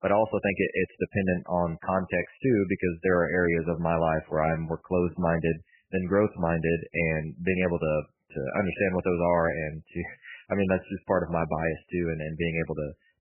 but also think it, it's dependent on context too. Because there are areas of my life where I'm more closed minded than growth minded, and being able to to understand what those are and to, I mean, that's just part of my bias too. And and being able to